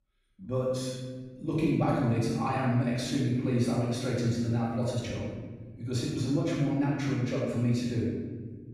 But looking back on it, I am extremely pleased I went straight into the Nav Plotter's job because it was a much more natural job for me to do.